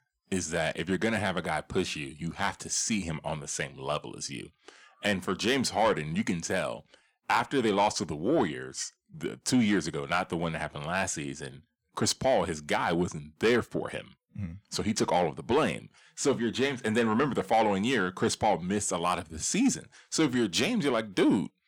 is that if you're gonna have a guy push you, you have to see him on the same level as you. And for James Harden, you can tell after they lost to the Warriors. The two years ago, not the one that happened last season, Chris Paul, his guy wasn't there for him. Mm-hmm. So he took all of the blame. So if you're James, and then remember the following year, Chris Paul missed a lot of the season. So if you're James, you're like, dude,